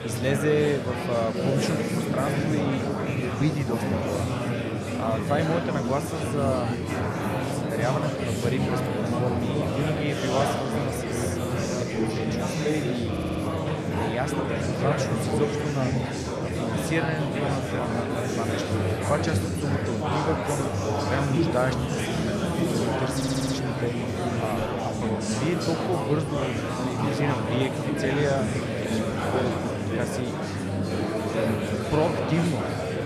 излезе в а, публичното пространство и обиди доста хора. А, това и е моята нагласа за задаряването на пари през платформи винаги е била свързана с непрозрачността или неясната прозрачност изобщо на а, финансирането на, на, на това нещо. Каква част от сумата отива към реално нуждаещите се и нали, търсещите. А, а пък вие толкова бързо в. Нали, визирам вие като целият екип от хора, които така си проактивно